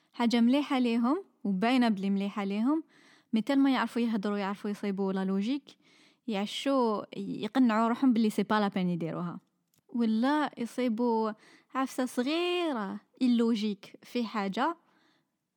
حاجه مليحه ليهم وباينه بلي مليحه ليهم مي تالمو يعرفوا يهدروا يعرفوا يصيبوا لا لوجيك يعشو يقنعوا روحهم باللي سي با لا بين يديروها ولا يصيبوا عفسه صغيره اللوجيك في حاجه